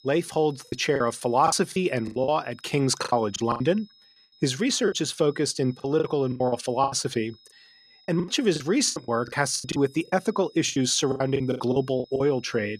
Leif holds the Chair of Philosophy and Law at King's College London. His research is focused in political and moral philosophy, and much of his recent work has to do with the ethical issues surrounding the global oil